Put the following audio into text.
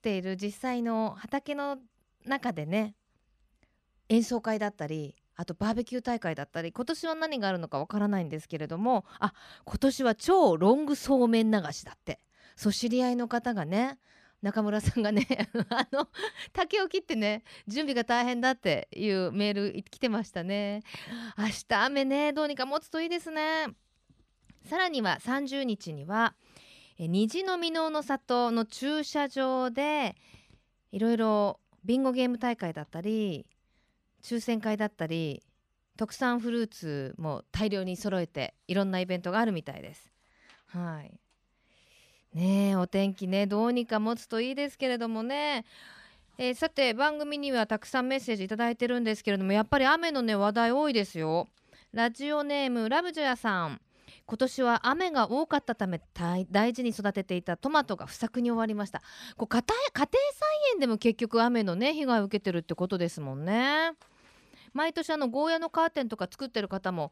ている実際の畑の中でね演奏会だったりあとバーベキュー大会だったり今年は何があるのかわからないんですけれどもあ今年は超ロングそうめん流しだってそう知り合いの方がね中村さんがねあの竹を切ってね準備が大変だっていうメール来てましたね。明日日雨ねねどうにににか持つといいです、ね、さらには30日には虹の箕面の里の駐車場でいろいろビンゴゲーム大会だったり抽選会だったり特産フルーツも大量に揃えていろんなイベントがあるみたいです。はい、ねえお天気ねどうにか持つといいですけれどもね、えー、さて番組にはたくさんメッセージ頂い,いてるんですけれどもやっぱり雨のね話題多いですよ。ララジジオネームラブジュアさん今年は雨が多かったため大,大事に育てていたトマトが不作に終わりましたこう家,家庭菜園でも結局雨の、ね、被害を受けてるってことですもんね。毎年あのゴーヤのカーテンとか作ってる方も